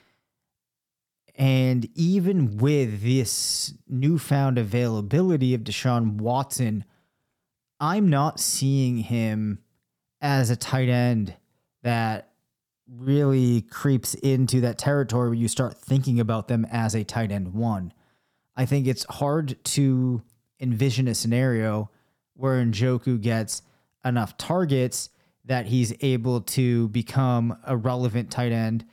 And even with this newfound availability of Deshaun Watson, I'm not seeing him as a tight end that really creeps into that territory where you start thinking about them as a tight end one. I think it's hard to. Envision a scenario where joku gets enough targets that he's able to become a relevant tight end